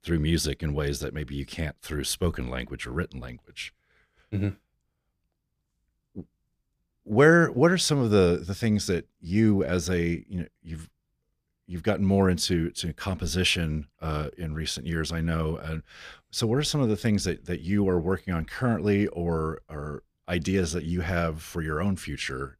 through music in ways that maybe you can't through spoken language or written language. Mm-hmm. Where what are some of the the things that you as a you know you've you've gotten more into to composition uh, in recent years, I know. And so what are some of the things that, that you are working on currently or, or ideas that you have for your own future